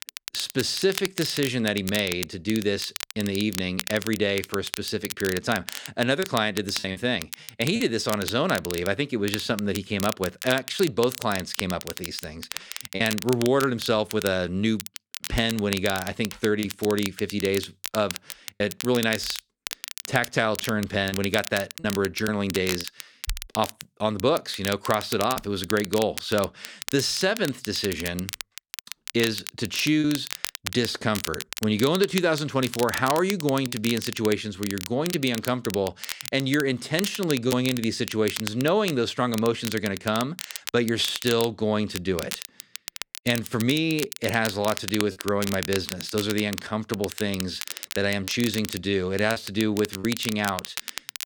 specific decision that he made to do this in the evening every day for a specific period of time. Another client did the same thing. And he did this on his own, I believe. I think it was just something that he came up with. Actually, both clients came up with these things and rewarded himself with a new. Pen when he got, I think 30, 40, 50 days of a really nice tactile turn pen when he got that number of journaling days off on the books, you know, crossed it off. It was a great goal. So the seventh decision is to choose discomfort. When you go into 2024, how are you going to be in situations where you're going to be uncomfortable and you're intentionally going into these situations knowing those strong emotions are going to come, but you're still going to do it? And for me, it has a lot to do with growing my business. Those are the uncomfortable things that I am choosing to do. It has to do with reaching out